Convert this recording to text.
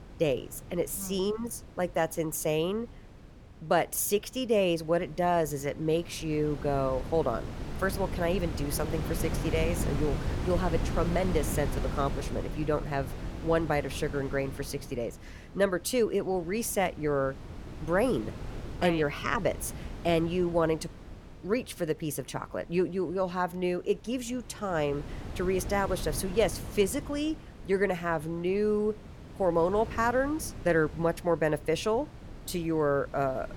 days. And it mm. seems like that's insane, but 60 days, what it does is it makes you go, hold on first of all can i even do something for 60 days so you'll you'll have a tremendous sense of accomplishment if you don't have one bite of sugar and grain for 60 days number two it will reset your brain right. and your habits and you wanting to reach for the piece of chocolate you, you you'll have new it gives you time to reestablish stuff so yes physically you're going to have new hormonal patterns that are much more beneficial to your uh,